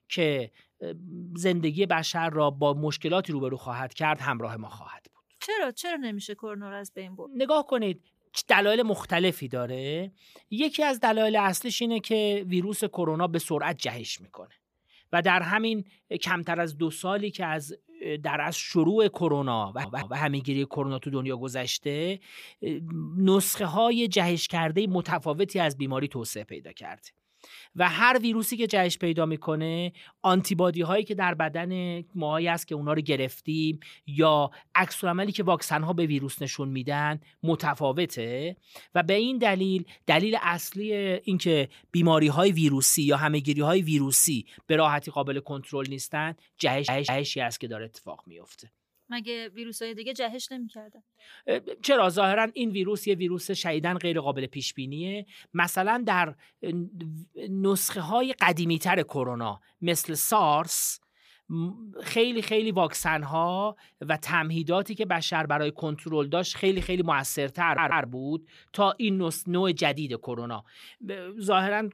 که زندگی بشر را با مشکلاتی روبرو خواهد کرد همراه ما خواهد بود چرا چرا نمیشه کرونا را از بین نگاه کنید دلایل مختلفی داره یکی از دلایل اصلش اینه که ویروس کرونا به سرعت جهش میکنه و در همین کمتر از دو سالی که از در از شروع کرونا و همهگیری کرونا تو دنیا گذشته نسخه های جهش کرده متفاوتی از بیماری توسعه پیدا کرده و هر ویروسی که جهش پیدا میکنه آنتیبادی هایی که در بدن ماهایی است که اونا رو گرفتیم یا عکس عملی که واکسن ها به ویروس نشون میدن متفاوته و به این دلیل دلیل اصلی اینکه بیماری های ویروسی یا همهگیری های ویروسی به راحتی قابل کنترل نیستن جهشی است که داره اتفاق میفته مگه ویروس های دیگه جهش نمی کردن؟ چرا ظاهرا این ویروس یه ویروس شدیداً غیر قابل پیش مثلا در نسخه های قدیمی کرونا مثل سارس خیلی خیلی واکسن ها و تمهیداتی که بشر برای کنترل داشت خیلی خیلی موثرتر بود تا این نوع جدید کرونا ظاهرا